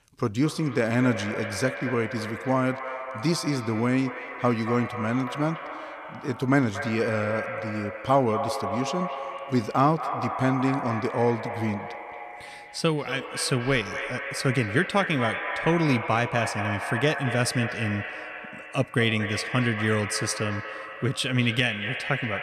producing the energy exactly where it is required this is the way how you going to management to manage the uh, the power distribution without depending on the old grid so I, so wait uh, so again you're talking about totally bypassing i mean forget investment in upgrading this 100-year-old system which i mean again we're talking